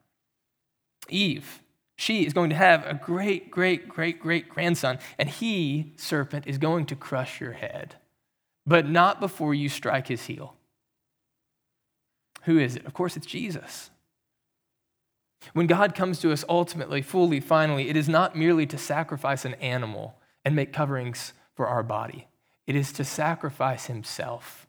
Eve, she is going to have a great, great, great, great grandson, and he, serpent, is going to crush your head, but not before you strike his heel. Who is it? Of course, it's Jesus. When God comes to us ultimately, fully, finally, it is not merely to sacrifice an animal and make coverings for our body. It is to sacrifice Himself